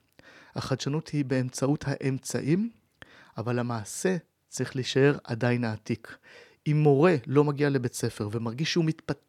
החדשנות היא באמצעות האמצעים, אבל המעשה צריך להישאר עדיין העתיק. אם מורה לא מגיע לבית ספר ומרגיש שהוא